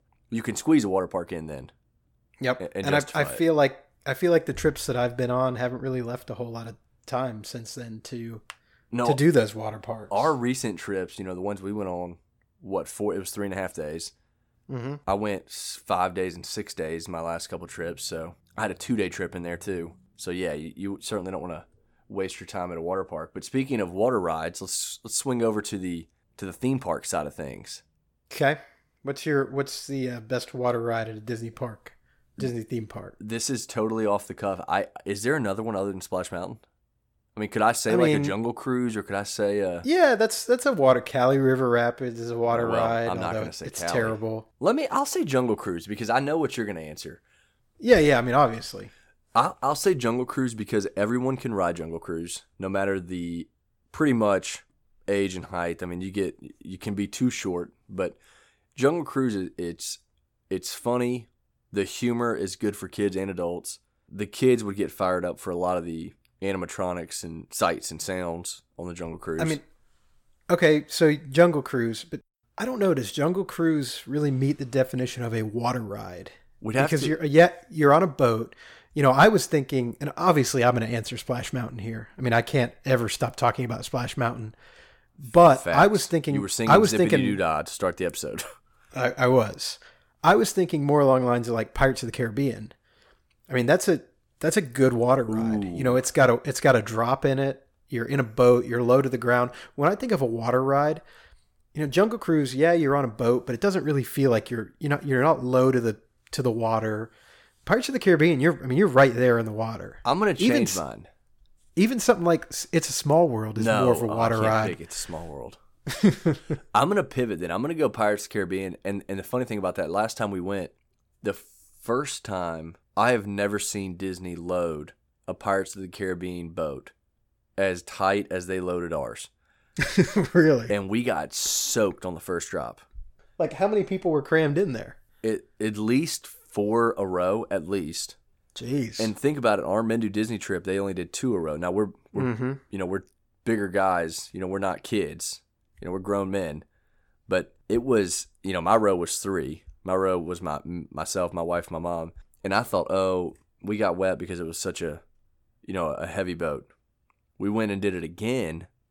you can squeeze a water park in then Yep, and, and, and I, I feel like I feel like the trips that I've been on haven't really left a whole lot of time since then to no, to do those water parks. Our recent trips, you know, the ones we went on, what four? It was three and a half days. Mm-hmm. I went five days and six days. My last couple trips, so I had a two day trip in there too. So yeah, you, you certainly don't want to waste your time at a water park. But speaking of water rides, let's let's swing over to the to the theme park side of things. Okay, what's your what's the best water ride at a Disney park? Disney theme park. This is totally off the cuff. I is there another one other than Splash Mountain? I mean, could I say I like mean, a Jungle Cruise, or could I say? A, yeah, that's that's a water Cali River Rapids is a water well, ride. I'm not gonna say it's Cali. terrible. Let me. I'll say Jungle Cruise because I know what you're gonna answer. Yeah, yeah. I mean, obviously. I'll, I'll say Jungle Cruise because everyone can ride Jungle Cruise, no matter the pretty much age and height. I mean, you get you can be too short, but Jungle Cruise it's it's funny. The humor is good for kids and adults. The kids would get fired up for a lot of the animatronics and sights and sounds on the Jungle Cruise. I mean, okay, so Jungle Cruise, but I don't know. Does Jungle Cruise really meet the definition of a water ride? Because to- you're yet yeah, you're on a boat. You know, I was thinking, and obviously, I'm going to answer Splash Mountain here. I mean, I can't ever stop talking about Splash Mountain. But Facts. I was thinking, you were singing Zippy new to start the episode. I, I was. I was thinking more along the lines of like Pirates of the Caribbean. I mean, that's a that's a good water ride. Ooh. You know, it's got a it's got a drop in it. You're in a boat. You're low to the ground. When I think of a water ride, you know Jungle Cruise. Yeah, you're on a boat, but it doesn't really feel like you're you not, you're not low to the to the water. Pirates of the Caribbean. You're I mean you're right there in the water. I'm gonna change even, mine. Even something like it's a small world is no, more of a oh, water ride. It's a small world. I'm gonna pivot then. I'm gonna go Pirates of the Caribbean, and and the funny thing about that last time we went, the first time I have never seen Disney load a Pirates of the Caribbean boat as tight as they loaded ours. really? And we got soaked on the first drop. Like how many people were crammed in there? It at least four a row at least. Jeez. And think about it. Our men do Disney trip. They only did two a row. Now we're, we're mm-hmm. you know we're bigger guys. You know we're not kids you know we're grown men but it was you know my row was 3 my row was my myself my wife my mom and i thought oh we got wet because it was such a you know a heavy boat we went and did it again